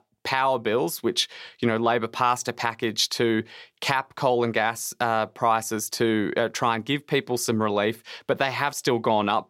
power bills which you know labor passed a package to cap coal and gas uh, prices to uh, try and give people some relief but they have still gone up